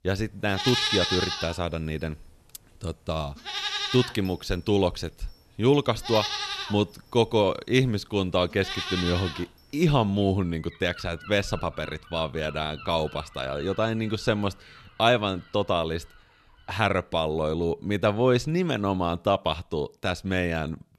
Ja sitten nämä tutkijat yrittää saada niiden tota, tutkimuksen tulokset julkaistua, mutta koko ihmiskunta on keskittynyt johonkin ihan muuhun, niin kuin että vessapaperit vaan viedään kaupasta ja jotain niin semmoista aivan totaalista härpalloilu mitä voisi nimenomaan tapahtua tässä meidän